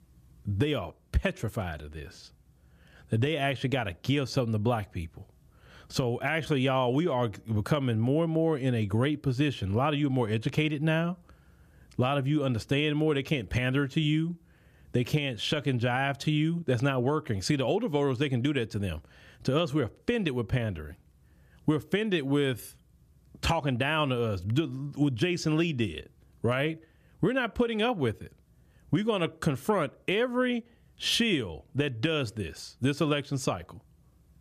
They are petrified of this. That they actually got to give something to black people. So, actually, y'all, we are becoming more and more in a great position. A lot of you are more educated now. A lot of you understand more. They can't pander to you, they can't shuck and jive to you. That's not working. See, the older voters, they can do that to them. To us, we're offended with pandering, we're offended with talking down to us. What Jason Lee did, right? We're not putting up with it. We're gonna confront every shield that does this this election cycle.